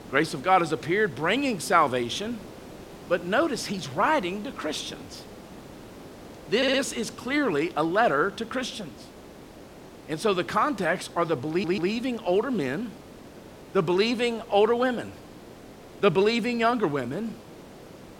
the grace of God has appeared bringing salvation, but notice he's writing to Christians. This is clearly a letter to Christians. And so the context are the believing older men, the believing older women, the believing younger women,